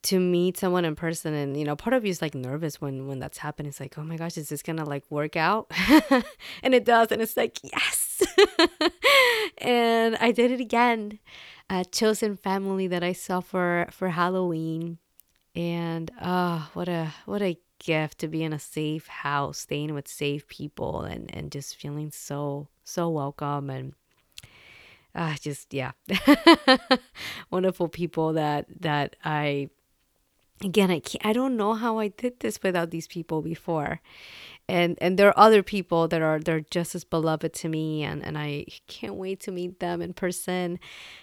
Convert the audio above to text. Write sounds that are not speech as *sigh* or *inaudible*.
to meet someone in person, and you know, part of you is like nervous when when that's happening. It's like, oh my gosh, is this gonna like work out? *laughs* and it does, and it's like, yes, *laughs* and I did it again. A chosen family that I saw for for Halloween, and ah, oh, what a what a gift to be in a safe house, staying with safe people, and and just feeling so so welcome and uh, just yeah *laughs* wonderful people that that i again i can't i don't know how i did this without these people before and and there are other people that are they're just as beloved to me and and i can't wait to meet them in person